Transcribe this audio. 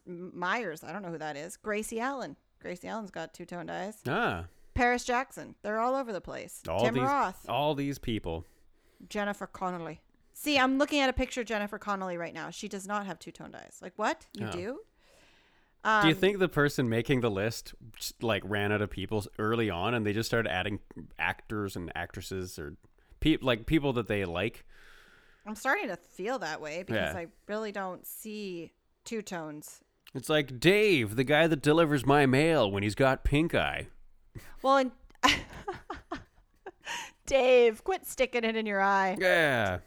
Myers. I don't know who that is. Gracie Allen. Gracie Allen's got two-toned eyes. Ah. Paris Jackson. They're all over the place. All Tim these, Roth. All these people. Jennifer Connolly. See, I'm looking at a picture of Jennifer Connolly right now. She does not have two-toned eyes. Like what? You no. do? Um, do you think the person making the list just, like ran out of people early on and they just started adding actors and actresses or... Pe- like people that they like. I'm starting to feel that way because yeah. I really don't see two tones. It's like Dave, the guy that delivers my mail when he's got pink eye. Well, and Dave, quit sticking it in your eye. Yeah.